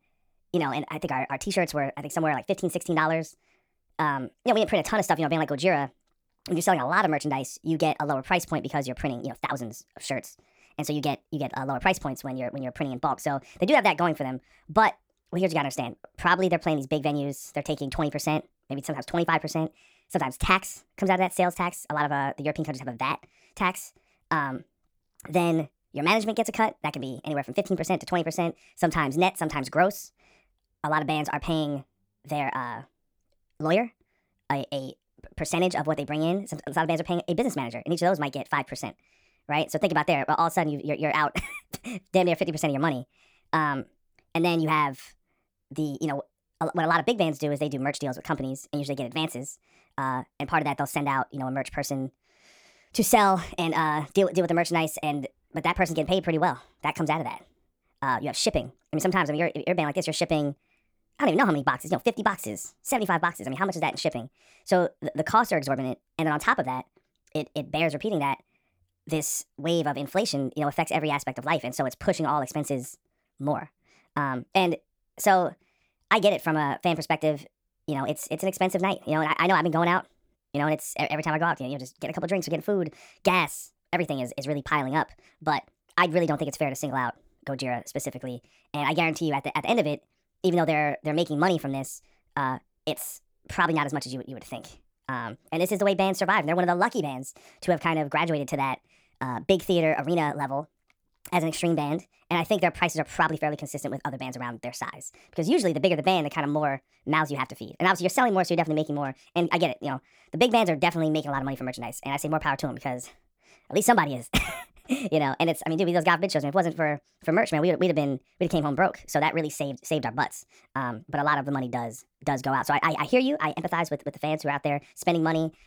you know and i think our our t-shirts were i think somewhere like $15 16 dollars um you know we didn't print a ton of stuff you know being like gojira when you're selling a lot of merchandise you get a lower price point because you're printing you know thousands of shirts and so you get you get uh, lower price points when you're when you're printing in bulk. So they do have that going for them, but well, here's what you got to understand: probably they're playing these big venues. They're taking twenty percent, maybe sometimes twenty five percent. Sometimes tax comes out of that sales tax. A lot of uh, the European countries have a VAT tax. Um, then your management gets a cut. That can be anywhere from fifteen percent to twenty percent. Sometimes net, sometimes gross. A lot of bands are paying their uh, lawyer a a percentage of what they bring in. Some a lot of bands are paying a business manager, and each of those might get five percent. Right, so think about there. Well, all of a sudden, you you're, you're out damn near fifty percent of your money. Um, and then you have the you know a, what a lot of big bands do is they do merch deals with companies and usually get advances. uh, and part of that they'll send out you know a merch person to sell and uh deal deal with the merchandise and but that person's getting paid pretty well that comes out of that uh you have shipping i mean sometimes i mean you're you're being like this you're shipping i don't even know how many boxes you know 50 boxes 75 boxes i mean how much is that in shipping so the, the costs are exorbitant and then on top of that it it bears repeating that this Wave of inflation, you know, affects every aspect of life, and so it's pushing all expenses more. Um, and so, I get it from a fan perspective. You know, it's it's an expensive night, you know, and I, I know I've been going out, you know, and it's every time I go out, you know, you know just getting a couple of drinks or getting food, gas, everything is is really piling up. But I really don't think it's fair to single out Gojira specifically. And I guarantee you, at the at the end of it, even though they're they're making money from this, uh, it's probably not as much as you you would think. Um, and this is the way bands survive, and they're one of the lucky bands to have kind of graduated to that uh, big theater arena level as an extreme band. And I think their prices are probably fairly consistent with other bands around their size, because usually the bigger the band, the kind of more mouths you have to feed. And obviously you're selling more, so you're definitely making more. And I get it, you know, the big bands are definitely making a lot of money from merchandise. And I say more power to them because at least somebody is. you know, and it's I mean dude, we those God forbid shows man, if it wasn't for for merch, man, we would we'd have been we'd have came home broke. So that really saved saved our butts. Um but a lot of the money does does go out. So I I, I hear you. I empathize with with the fans who are out there spending money